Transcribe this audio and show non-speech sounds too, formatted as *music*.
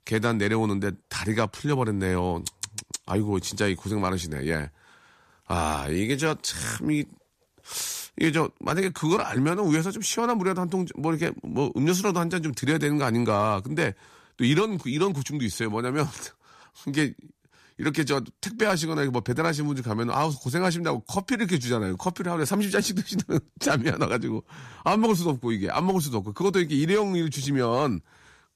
계단 내려오는데 다리가 풀려버렸네요. 아이고, 진짜 고생 많으시네, 예. 아, 이게 저, 참, 이, 이게 저, 만약에 그걸 알면은 위에서 좀 시원한 물이라도 한 통, 뭐 이렇게, 뭐 음료수라도 한잔좀 드려야 되는 거 아닌가. 근데 또 이런, 이런 고충도 있어요. 뭐냐면, 이게, 이렇게 저 택배하시거나 뭐배달하시는 분들 가면 아우, 고생하십니고 커피를 이렇게 주잖아요. 커피를 하루에 30잔씩 드시는 *laughs* 잠이 안와 가지고. 안 먹을 수도 없고, 이게. 안 먹을 수도 없고. 그것도 이렇게 일회용으로 주시면